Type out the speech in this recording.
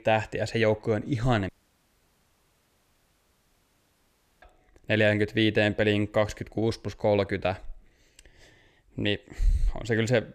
tähti ja se joukko on ihan 45 pelin 26 plus 30. Niin, on se kyllä se